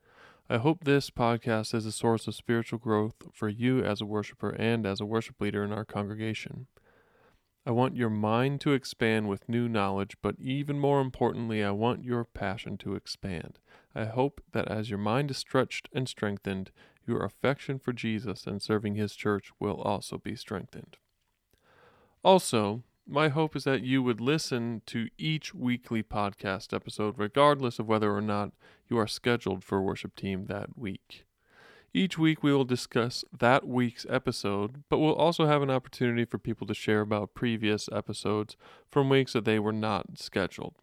I hope this podcast is a source of spiritual growth for you as a worshiper and as a worship leader in our congregation. I want your mind to expand with new knowledge, but even more importantly, I want your passion to expand. I hope that as your mind is stretched and strengthened, your affection for Jesus and serving his church will also be strengthened. Also, my hope is that you would listen to each weekly podcast episode regardless of whether or not you are scheduled for worship team that week. Each week we will discuss that week's episode, but we'll also have an opportunity for people to share about previous episodes from weeks that they were not scheduled.